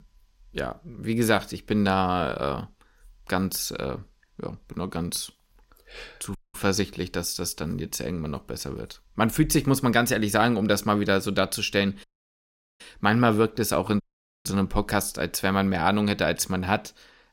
ja wie gesagt, ich bin da äh, ganz äh, ja, bin ganz zuversichtlich, dass das dann jetzt irgendwann noch besser wird. Man fühlt sich, muss man ganz ehrlich sagen, um das mal wieder so darzustellen, manchmal wirkt es auch in so einem Podcast, als wenn man mehr Ahnung hätte, als man hat.